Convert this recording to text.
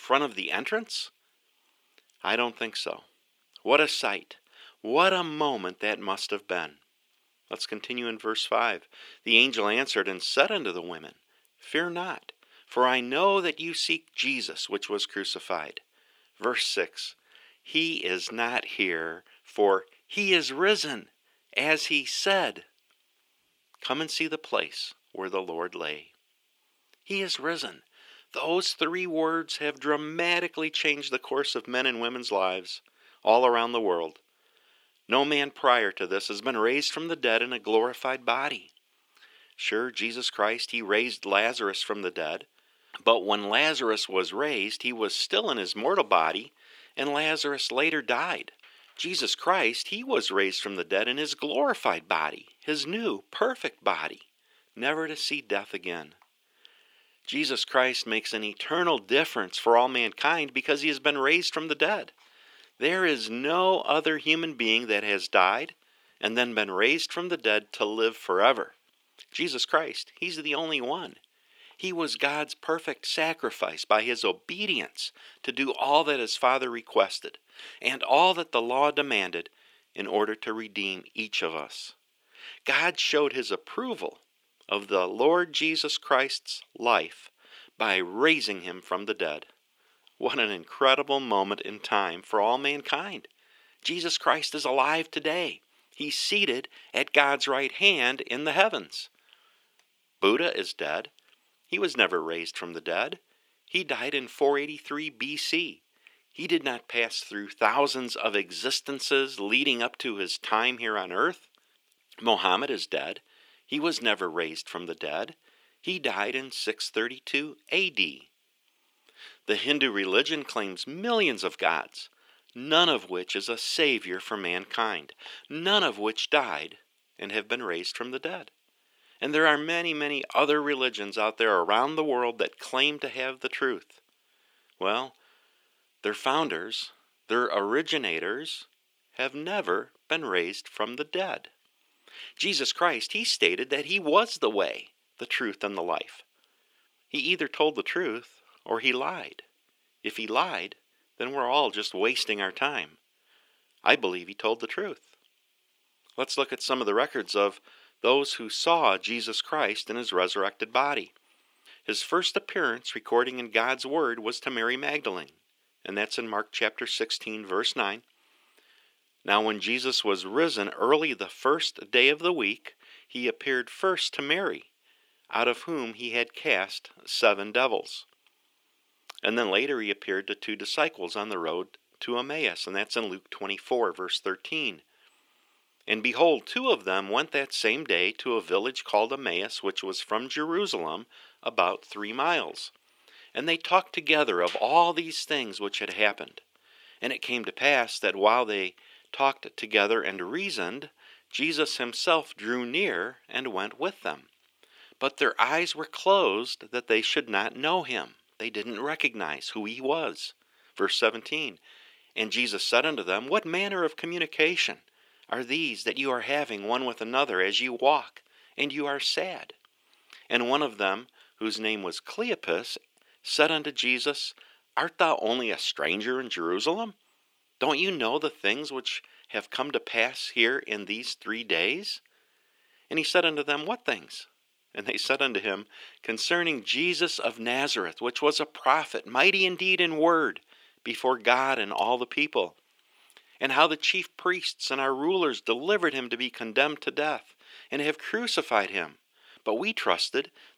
front of the entrance? I don't think so. What a sight. What a moment that must have been. Let's continue in verse 5. The angel answered and said unto the women, Fear not, for I know that you seek Jesus which was crucified. Verse 6. He is not here, for he is risen, as he said. Come and see the place where the Lord lay. He is risen. Those three words have dramatically changed the course of men and women's lives all around the world. No man prior to this has been raised from the dead in a glorified body. Sure, Jesus Christ, He raised Lazarus from the dead. But when Lazarus was raised, He was still in His mortal body, and Lazarus later died. Jesus Christ, He was raised from the dead in His glorified body, His new, perfect body, never to see death again. Jesus Christ makes an eternal difference for all mankind because He has been raised from the dead. There is no other human being that has died and then been raised from the dead to live forever. Jesus Christ, He's the only one. He was God's perfect sacrifice by His obedience to do all that His Father requested. And all that the law demanded in order to redeem each of us. God showed his approval of the Lord Jesus Christ's life by raising him from the dead. What an incredible moment in time for all mankind! Jesus Christ is alive today. He's seated at God's right hand in the heavens. Buddha is dead. He was never raised from the dead. He died in 483 B.C he did not pass through thousands of existences leading up to his time here on earth mohammed is dead he was never raised from the dead he died in six thirty two a d. the hindu religion claims millions of gods none of which is a saviour for mankind none of which died and have been raised from the dead and there are many many other religions out there around the world that claim to have the truth well their founders their originators have never been raised from the dead jesus christ he stated that he was the way the truth and the life he either told the truth or he lied if he lied then we're all just wasting our time i believe he told the truth let's look at some of the records of those who saw jesus christ in his resurrected body his first appearance recording in god's word was to mary magdalene and that's in Mark chapter 16, verse 9. Now, when Jesus was risen early the first day of the week, he appeared first to Mary, out of whom he had cast seven devils. And then later he appeared to two disciples on the road to Emmaus. And that's in Luke 24, verse 13. And behold, two of them went that same day to a village called Emmaus, which was from Jerusalem about three miles. And they talked together of all these things which had happened. And it came to pass that while they talked together and reasoned, Jesus himself drew near and went with them. But their eyes were closed that they should not know him. They didn't recognize who he was. Verse 17 And Jesus said unto them, What manner of communication are these that you are having one with another as you walk, and you are sad? And one of them, whose name was Cleopas, Said unto Jesus, Art thou only a stranger in Jerusalem? Don't you know the things which have come to pass here in these three days? And he said unto them, What things? And they said unto him, Concerning Jesus of Nazareth, which was a prophet, mighty indeed in word, before God and all the people, and how the chief priests and our rulers delivered him to be condemned to death, and have crucified him. But we trusted.